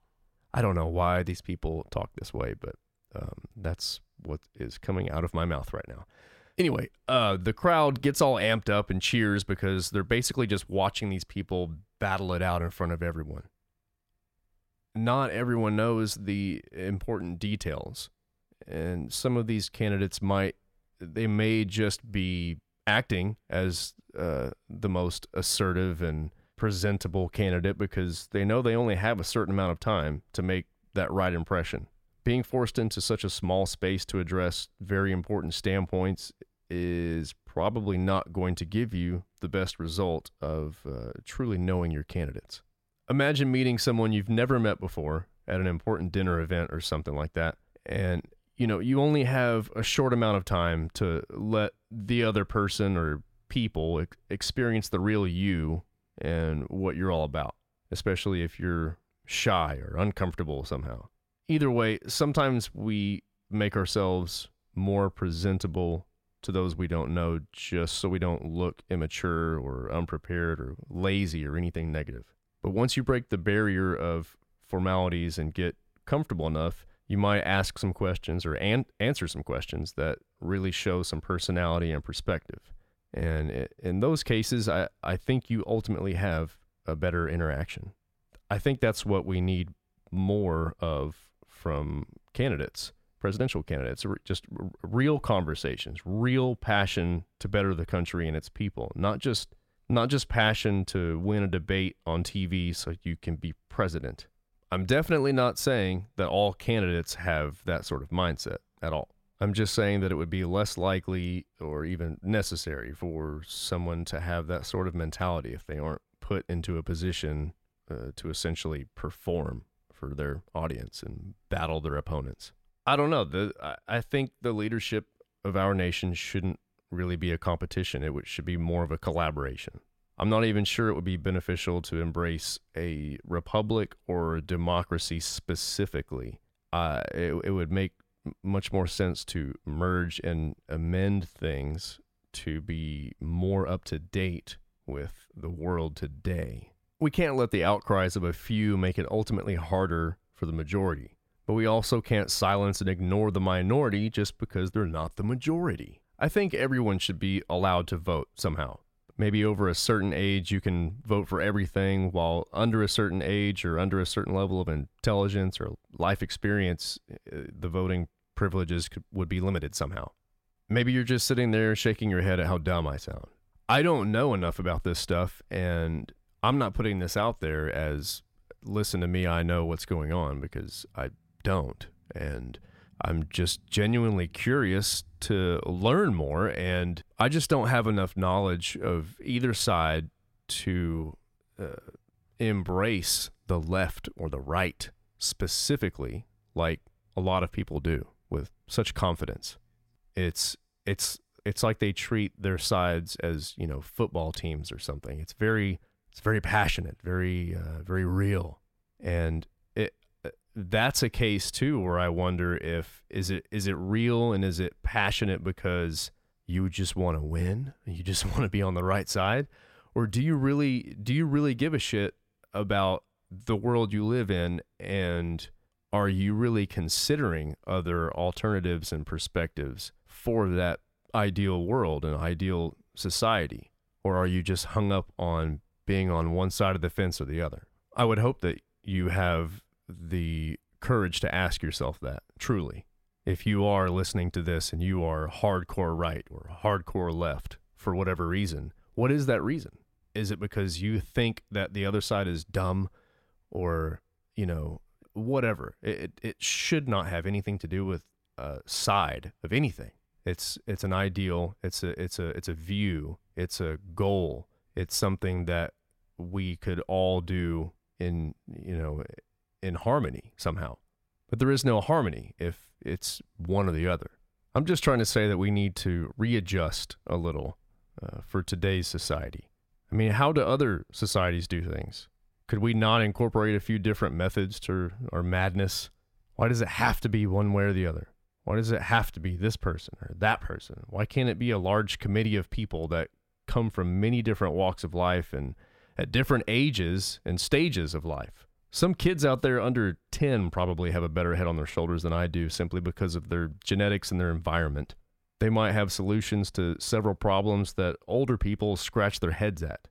I don't know why these people talk this way, but um, that's what is coming out of my mouth right now. Anyway, uh, the crowd gets all amped up and cheers because they're basically just watching these people battle it out in front of everyone. Not everyone knows the important details and some of these candidates might they may just be acting as uh, the most assertive and presentable candidate because they know they only have a certain amount of time to make that right impression being forced into such a small space to address very important standpoints is probably not going to give you the best result of uh, truly knowing your candidates imagine meeting someone you've never met before at an important dinner event or something like that and you know, you only have a short amount of time to let the other person or people experience the real you and what you're all about, especially if you're shy or uncomfortable somehow. Either way, sometimes we make ourselves more presentable to those we don't know just so we don't look immature or unprepared or lazy or anything negative. But once you break the barrier of formalities and get comfortable enough, you might ask some questions or answer some questions that really show some personality and perspective. And in those cases, I, I think you ultimately have a better interaction. I think that's what we need more of from candidates, presidential candidates, just real conversations, real passion to better the country and its people. Not just, not just passion to win a debate on TV so you can be president. I'm definitely not saying that all candidates have that sort of mindset at all. I'm just saying that it would be less likely or even necessary for someone to have that sort of mentality if they aren't put into a position uh, to essentially perform for their audience and battle their opponents. I don't know. The I think the leadership of our nation shouldn't really be a competition. It should be more of a collaboration. I'm not even sure it would be beneficial to embrace a republic or a democracy specifically. Uh, it, it would make m- much more sense to merge and amend things to be more up to date with the world today. We can't let the outcries of a few make it ultimately harder for the majority, but we also can't silence and ignore the minority just because they're not the majority. I think everyone should be allowed to vote somehow maybe over a certain age you can vote for everything while under a certain age or under a certain level of intelligence or life experience the voting privileges would be limited somehow maybe you're just sitting there shaking your head at how dumb i sound i don't know enough about this stuff and i'm not putting this out there as listen to me i know what's going on because i don't and i'm just genuinely curious to learn more and I just don't have enough knowledge of either side to uh, embrace the left or the right specifically, like a lot of people do with such confidence. It's it's it's like they treat their sides as you know football teams or something. It's very it's very passionate, very uh, very real, and it that's a case too where I wonder if is it is it real and is it passionate because. You just want to win? You just want to be on the right side? Or do you really do you really give a shit about the world you live in and are you really considering other alternatives and perspectives for that ideal world and ideal society or are you just hung up on being on one side of the fence or the other? I would hope that you have the courage to ask yourself that truly. If you are listening to this and you are hardcore right or hardcore left for whatever reason, what is that reason? Is it because you think that the other side is dumb or, you know, whatever. It, it it should not have anything to do with a side of anything. It's it's an ideal, it's a it's a it's a view, it's a goal. It's something that we could all do in, you know, in harmony somehow. But there is no harmony if it's one or the other. I'm just trying to say that we need to readjust a little uh, for today's society. I mean, how do other societies do things? Could we not incorporate a few different methods to our madness? Why does it have to be one way or the other? Why does it have to be this person or that person? Why can't it be a large committee of people that come from many different walks of life and at different ages and stages of life? Some kids out there under 10 probably have a better head on their shoulders than I do simply because of their genetics and their environment. They might have solutions to several problems that older people scratch their heads at.